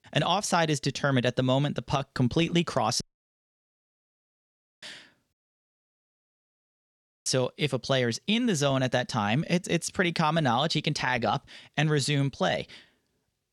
An offside is determined at the moment the puck completely crosses So if a player's in the zone at that time, it's, it's pretty common knowledge he can tag up and resume play.